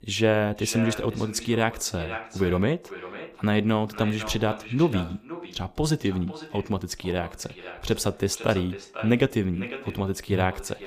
že ty si můžeš ty automatické reakce uvědomit a najednou ty tam můžeš přidat nový Třeba pozitivní automatické reakce, přepsat ty staré negativní automatické reakce.